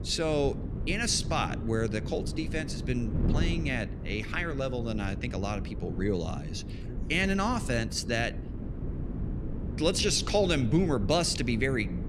So, in a spot where the Colts defense has been playing at a higher level than I think a lot of people realize, okay. and an offense that let's just call them boomer bust to be very